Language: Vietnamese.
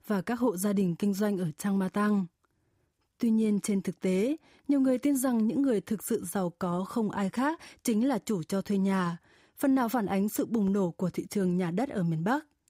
và các hộ gia đình kinh doanh ở Trang Ma Tăng. Tuy nhiên trên thực tế, nhiều người tin rằng những người thực sự giàu có không ai khác chính là chủ cho thuê nhà, phần nào phản ánh sự bùng nổ của thị trường nhà đất ở miền Bắc.